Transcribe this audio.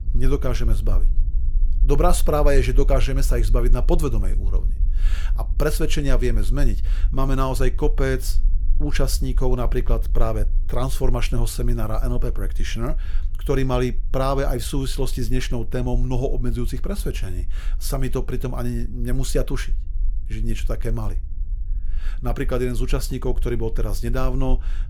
nedokážeme zbaviť. Dobrá správa je, že dokážeme sa ich zbaviť na podvedomej úrovni. A presvedčenia vieme zmeniť. Máme naozaj kopec účastníkov napríklad práve transformačného seminára NLP Practitioner, ktorí mali práve aj v súvislosti s dnešnou témou mnoho obmedzujúcich presvedčení. Sami to pritom ani nemusia tušiť že niečo také mali. Napríklad jeden z účastníkov, ktorý bol teraz nedávno,